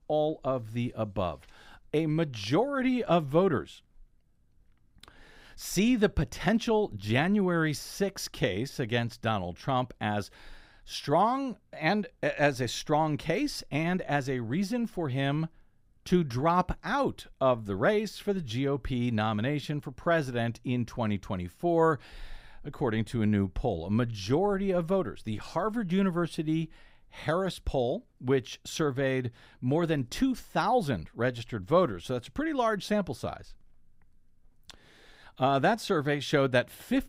all of the above a majority of voters see the potential January 6 case against Donald Trump as strong and as a strong case and as a reason for him to drop out of the race for the GOP nomination for president in 2024 according to a new poll a majority of voters the Harvard University Harris poll, which surveyed more than 2,000 registered voters. So that's a pretty large sample size. Uh, that survey showed that